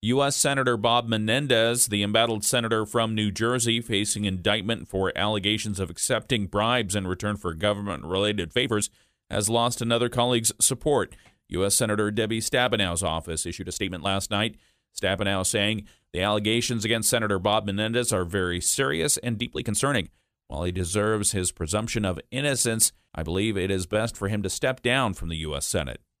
U.S. Senator Bob Menendez, the embattled senator from New Jersey facing indictment for allegations of accepting bribes in return for government related favors, has lost another colleague's support. U.S. Senator Debbie Stabenow's office issued a statement last night. Stabenow saying the allegations against Senator Bob Menendez are very serious and deeply concerning. While he deserves his presumption of innocence, I believe it is best for him to step down from the U.S. Senate.